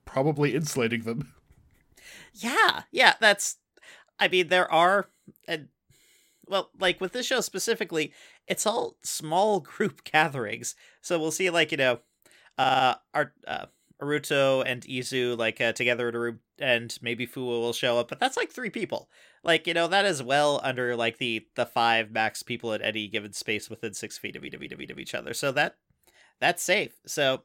probably insulating them. Yeah, yeah, that's. I mean, there are. Uh, well, like with this show specifically, it's all small group gatherings. So we'll see, like you know, uh, Art, uh, Aruto and Izu like uh, together in a room, and maybe Fuwa will show up. But that's like three people. Like you know, that is well under like the the five max people at any given space within six feet of each other. So that that's safe. So uh,